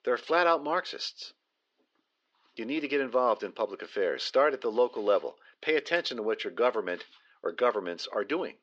They're flat out Marxists. You need to get involved in public affairs. Start at the local level. Pay attention to what your government or governments are doing.